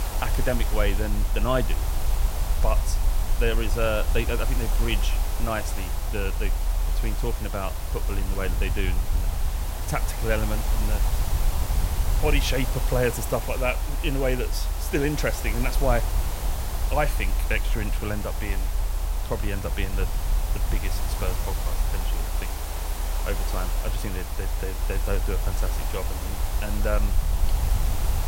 academic way than, than I do. But there is a – I I think they bridge nicely the the between talking about football in the way that they do and, and the tactical element and the body shape of players and stuff like that in a way that's still interesting and that's why I think Extra Inch will end up being probably end up being the, the biggest Spurs podcast eventually I think over time I just think they they they, they do a fantastic job and and um